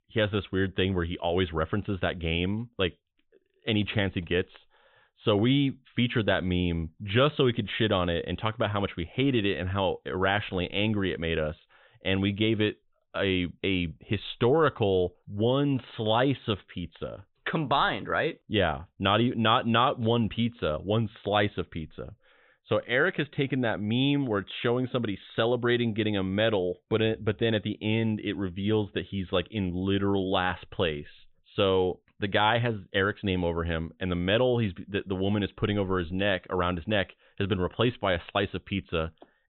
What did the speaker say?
he has this weird thing where he always references that game like any chance he gets. So we featured that meme just so we could shit on it and talk about how much we hated it and how irrationally angry it made us and we gave it a a historical one slice of pizza combined, right? Yeah, not e- not not one pizza, one slice of pizza. So Eric has taken that meme where it's showing somebody celebrating getting a medal. But it, but then at the end, it reveals that he's like in literal last place. So the guy has Eric's name over him and the medal he's the, the woman is putting over his neck around his neck has been replaced by a slice of pizza.